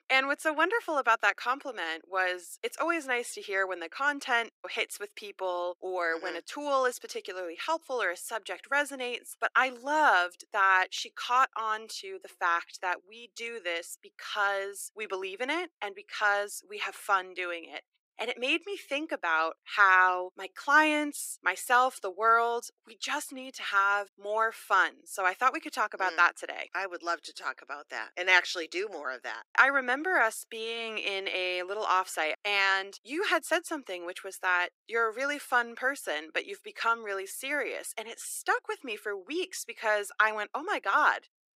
And what's so wonderful about that compliment was it's always nice to hear when the content hits with people or mm-hmm. when a tool is particularly helpful or a subject resonates. But I loved that she caught on to the fact that we do this because we believe in it and because we have fun doing it and it made me think about how my clients, myself, the world, we just need to have more fun. So I thought we could talk about mm, that today. I would love to talk about that and actually do more of that. I remember us being in a little offsite and you had said something which was that you're a really fun person but you've become really serious and it stuck with me for weeks because I went, "Oh my god,